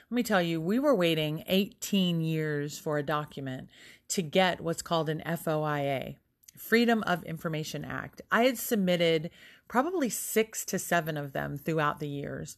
Let me tell you, we were waiting 18 years for a document to get what's called an FOIA, Freedom of Information Act. I had submitted probably six to seven of them throughout the years.